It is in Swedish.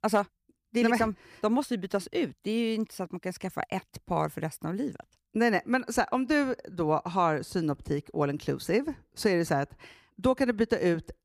Alltså, det är liksom, men... de måste ju bytas ut. Det är ju inte så att man kan skaffa ett par för resten av livet. Nej, nej. Men så här, om du då har synoptik all inclusive, så är det så här att då kan du byta ut